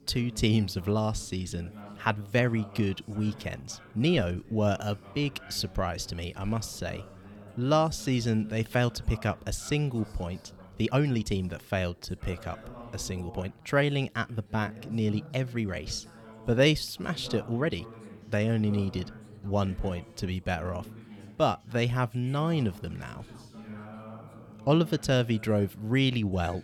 two teams of last season had very good weekends. Neo were a big surprise to me, I must say. Last season they failed to pick up a single point, the only team that failed to pick up a single point, trailing at the back nearly every race, but they smashed it already. They only needed one point to be better off, but they have nine of them now. Oliver Turvey drove really well,